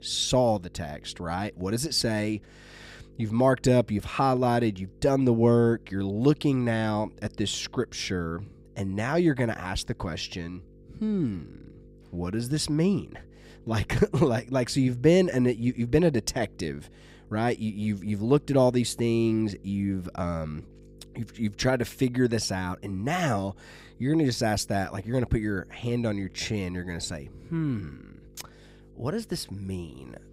saw the text, right? What does it say? You've marked up, you've highlighted, you've done the work, you're looking now at this scripture. And now you're going to ask the question, hmm, what does this mean? Like, like, like. So you've been and you have been a detective, right? You, you've you've looked at all these things. You've um, you've you've tried to figure this out. And now you're going to just ask that. Like you're going to put your hand on your chin. You're going to say, hmm what does this mean